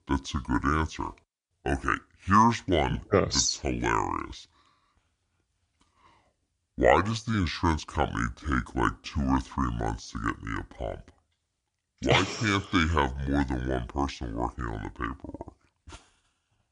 that's a good answer. Okay, here's one yes. that's hilarious. Why does the insurance company take like two or three months to get me a pump? Why can't they have more than one person working on the paperwork?